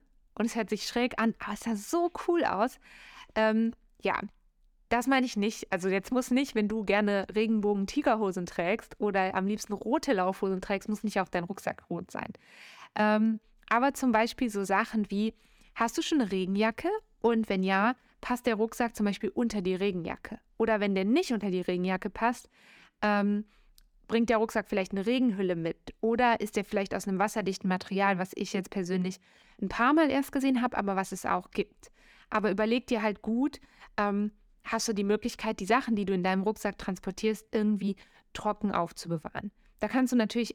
Und es hört sich schräg an, aber es sah so cool aus. Ähm, ja. Das meine ich nicht. Also, jetzt muss nicht, wenn du gerne Regenbogen-Tigerhosen trägst oder am liebsten rote Laufhosen trägst, muss nicht auch dein Rucksack rot sein. Ähm, aber zum Beispiel so Sachen wie: Hast du schon eine Regenjacke? Und wenn ja, passt der Rucksack zum Beispiel unter die Regenjacke? Oder wenn der nicht unter die Regenjacke passt, ähm, bringt der Rucksack vielleicht eine Regenhülle mit? Oder ist der vielleicht aus einem wasserdichten Material, was ich jetzt persönlich ein paar Mal erst gesehen habe, aber was es auch gibt? Aber überleg dir halt gut, ähm, Hast du die Möglichkeit, die Sachen, die du in deinem Rucksack transportierst, irgendwie trocken aufzubewahren? Da kannst du natürlich